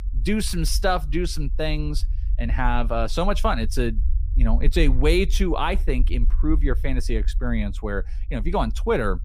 do some stuff do some things and have uh, so much fun it's a you know it's a way to i think improve your fantasy experience where you know if you go on twitter